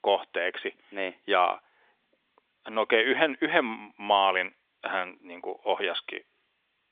kohteeksi. Niin. Ja no okei, okay, yhden, yhden, maalin hän niin